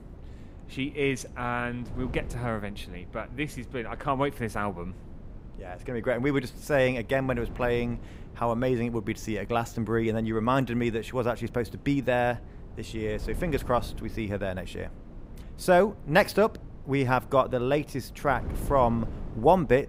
She is, and we'll get to her eventually. But this is brilliant. I can't wait for this album. Yeah, it's going to be great. And we were just saying again when it was playing how amazing it would be to see at Glastonbury and then you reminded me that she was actually supposed to be there this year. So fingers crossed we see her there next year. So, next up we have got the latest track from One